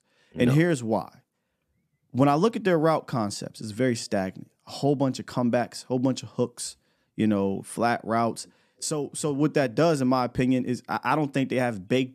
And no. here's why. When I look at their route concepts, it's very stagnant. A whole bunch of comebacks, a whole bunch of hooks, you know, flat routes. So so what that does, in my opinion, is I, I don't think they have